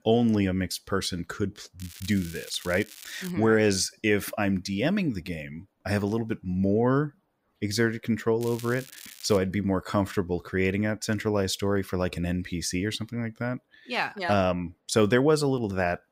only a mixed person could do this right mm-hmm. whereas if i'm dming the game i have a little bit more exerted control over it so i'd be more comfortable creating that centralized story for like an npc or something like that yeah, yeah. Um, so there was a little of that